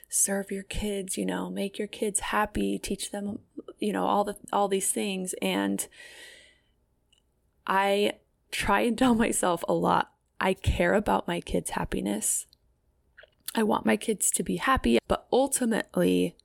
serve your kids, you know, make your kids happy, teach them, you know, all the all these things and I try and tell myself a lot. I care about my kids' happiness. I want my kids to be happy, but ultimately